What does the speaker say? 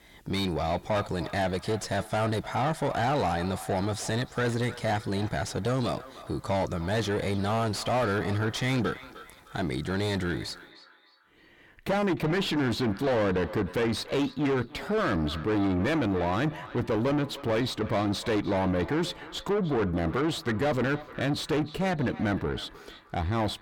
meanwhile parkland advocates have found a powerful ally in the form of senate president kathleen pasadomo who called the measure a non starter in her chamber. I'm Adrian Andrews. County commissioners in Florida could face eight year terms, bringing them in line with the limits placed upon state lawmakers, school board members, the governor, and state cabinet members. A House